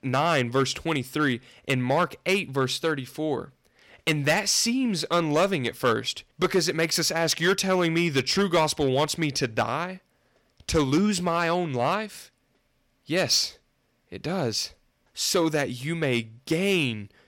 9, verse 23, and Mark 8, verse 34. And that seems unloving at first because it makes us ask You're telling me the true gospel wants me to die? To lose my own life? Yes, it does. So that you may gain